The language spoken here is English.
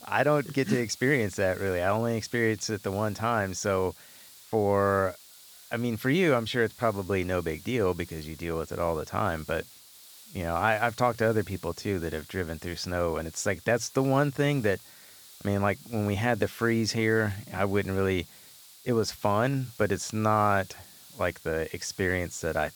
I don't get to experience that really. I only experience it the one time. So, for I mean, for you, I'm sure it's probably no big deal because you deal with it all the time. But you know, I, I've talked to other people too that have driven through snow, and it's like that's the one thing that I mean, like when we had the freeze here, I wouldn't really. It was fun, but it's not like the experience that I